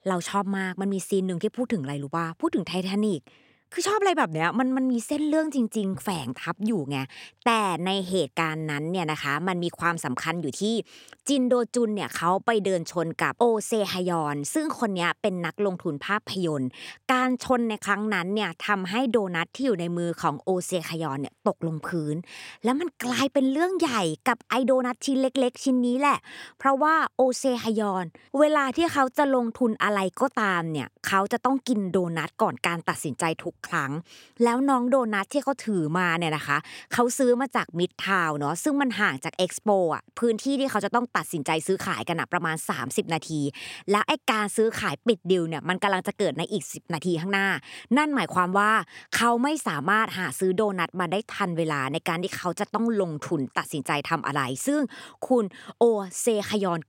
เราชอบมากมันมีซีนหนึ่งที่พูดถึงอะไรรู้ว่าพูดถึงไททานิกคือชอบอะไรแบบนี้มันมันมีเส้นเรื่องจริงๆแฝงทับอยู่ไงแต่ในเหตุการณ์นั้นเนี่ยนะคะมันมีความสําคัญอยู่ที่จินโดจุนเนี่ยเขาไปเดินชนกับโอเซฮยอนซึ่งคนเนี้ยเป็นนักลงทุนภาพ,พยนตร์การชนในครั้งนั้นเนี่ยทำให้โดนัทที่อยู่ในมือของโอเซฮยอนเนี่ยตกลงพื้นแล้วมันกลายเป็นเรื่องใหญ่กับไอโดนัทชิ้นเล็กๆชิ้นนี้แหละเพราะว่าโอเซฮยอนเวลาที่เขาจะลงทุนอะไรก็ตามเนี่ยเขาจะต้องกินโดนัทก่อนการตัดสินใจทุกัแล้วน้องโดนัทที่เขาถือมาเนี่ยนะคะเขาซื้อมาจากมิดทาวเนาะซึ่งมันห่างจากเอ็กซ์โปอ่ะพื้นที่ที่เขาจะต้องตัดสินใจซื้อขายกันอ่ะประมาณ30นาทีและไอ้การซื้อขายปิดดิวเนี่ยมันกาลังจะเกิดในอีก10นาทีข้างหน้านั่นหมายความว่าเขาไม่สามารถหาซื้อโดนัทมาได้ทันเวลาในการที่เขาจะต้องลงทุนตัดสินใจทําอะไรซึ่งคุณโอเซคยอน